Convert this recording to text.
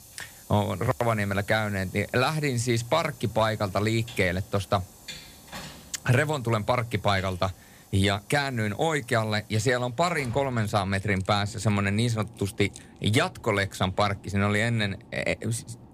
on Rovaniemellä käyneet. Niin lähdin siis parkkipaikalta liikkeelle tuosta Revontulen parkkipaikalta ja käännyin oikealle ja siellä on parin kolmen metrin päässä semmoinen niin sanotusti jatkoleksan parkki. Siinä oli ennen